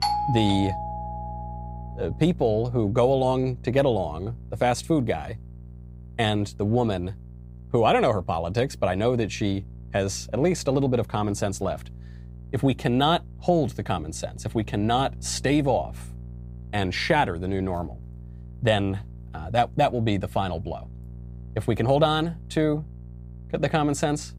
The uh, people who go along to get along, the fast food guy, and the woman who I don't know her politics, but I know that she has at least a little bit of common sense left. If we cannot hold the common sense, if we cannot stave off and shatter the new normal, then uh, that, that will be the final blow. If we can hold on to get the common sense,